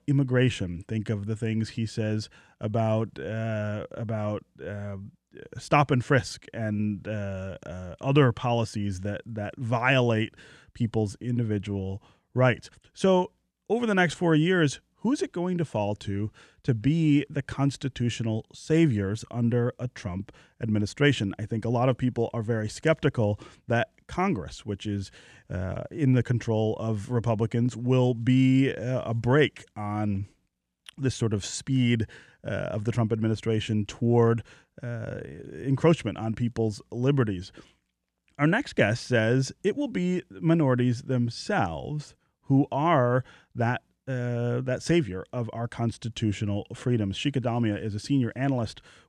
immigration. Think of the things he says about uh, about uh, stop and frisk and uh, uh, other policies that that violate people's individual rights. So over the next four years. Who's it going to fall to to be the constitutional saviors under a Trump administration? I think a lot of people are very skeptical that Congress, which is uh, in the control of Republicans, will be uh, a brake on this sort of speed uh, of the Trump administration toward uh, encroachment on people's liberties. Our next guest says it will be minorities themselves who are that. Uh, that savior of our constitutional freedoms. Shika Damia is a senior analyst